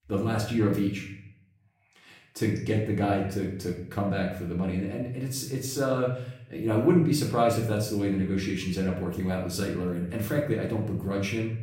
the last year of each to get the guy to, to come back for the money and and it's it's uh you know i wouldn't be surprised if that's the way the negotiations end up working out with zeitler and, and frankly i don't begrudge him